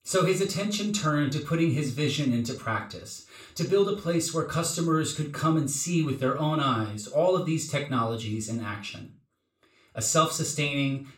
So, his attention turned to putting his vision into practice, to build a place where customers could come and see with their own eyes all of these technologies in action. A self sustaining,